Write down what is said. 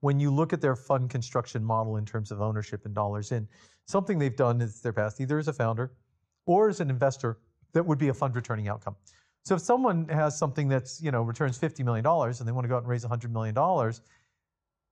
when you look at their fund construction model in terms of ownership and dollars in, something they've done is their past, either as a founder or as an investor, that would be a fund returning outcome. So, if someone has something that's you know returns $50 million and they want to go out and raise $100 million,